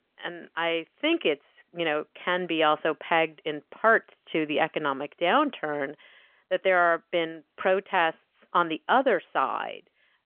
and I think it's you know can be also pegged in part to the economic downturn. That there have been protests on the other side